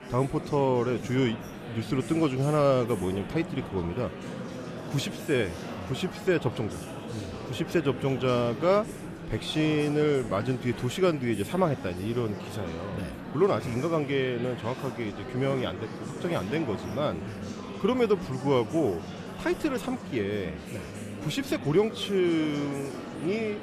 다음 포털의 주요 뉴스로 뜬것 중에 하나가 뭐였냐면 타이틀이 그겁니다. 90세, 음. 90세 접종자. 음. 90세 접종자가 백신을 맞은 뒤에 2시간 뒤에 이제 사망했다. 이제 이런 기사예요. 네. 물론 아직 인과관계는 정확하게 이제 규명이 안 됐고 확정이 안된 거지만 음. 그럼에도 불구하고 타이틀을 삼기에 네. 90세 고령층이